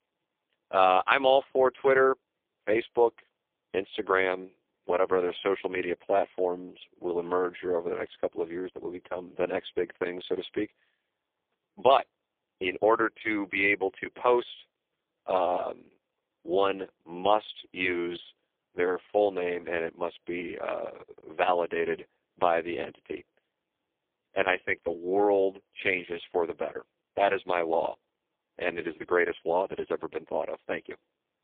uh, I'm all for Twitter, Facebook. Instagram, whatever other social media platforms will emerge here over the next couple of years that will become the next big thing, so to speak. But in order to be able to post, um, one must use their full name and it must be uh, validated by the entity. And I think the world changes for the better. That is my law. And it is the greatest law that has ever been thought of. Thank you